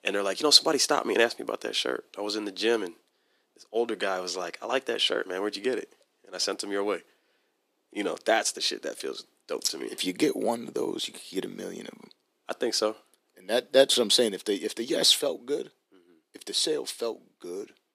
and they're like you know somebody stopped me and asked me about that shirt i was in the gym and this older guy was like i like that shirt man where'd you get it and i sent him your way you know that's the shit that feels dope to me if you get one of those you could get a million of them i think so and that that's what i'm saying if the, if the yes felt good if the sale felt good,